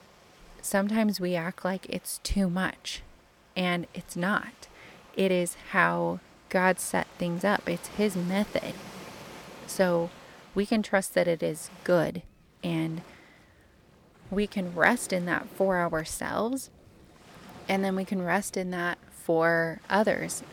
sometimes we act like it's too much. And it's not. It is how God set things up, it's his method. So we can trust that it is good. And we can rest in that for ourselves and then we can rest in that for others.